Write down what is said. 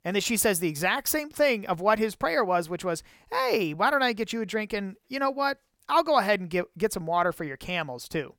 And then she says the exact same thing of what his prayer was, which was, Hey, why don't I get you a drink? And you know what? I'll go ahead and get, get some water for your camels, too.